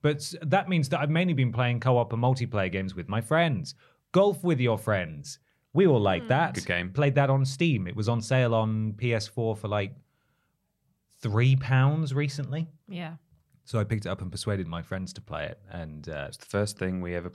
But that means that I've mainly been playing co-op and multiplayer games with my friends. Golf with your friends. We all like mm. that. Good Game played that on Steam. It was on sale on PS4 for like. Three pounds recently. Yeah. So I picked it up and persuaded my friends to play it, and uh, it's the first thing we ever